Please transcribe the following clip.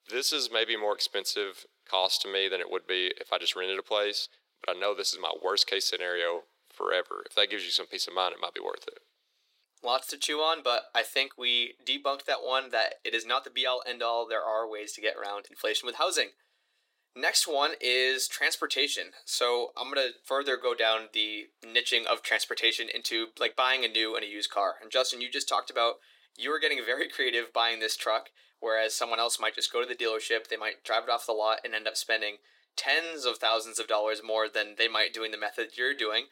this is maybe more expensive cost to me than it would be if I just rented a place. But I know this is my worst case scenario forever. If that gives you some peace of mind, it might be worth it. Lots to chew on, but I think we debunked that one that it is not the be all end all. There are ways to get around inflation with housing. Next one is transportation. So I'm going to further go down the niching of transportation into like buying a new and a used car. And Justin, you just talked about you were getting very creative buying this truck, whereas someone else might just go to the dealership, they might drive it off the lot and end up spending. Tens of thousands of dollars more than they might do in the method you're doing.